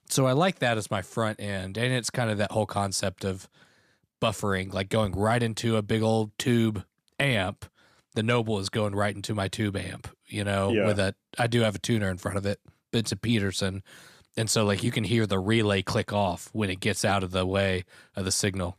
So I like that as my front end, and it's kind of that whole concept of buffering, like going right into a big old tube amp. The Noble is going right into my tube amp, you know, yeah. with a – I do have a tuner in front of it, but it's a Peterson. And so, like, you can hear the relay click off when it gets out of the way of the signal,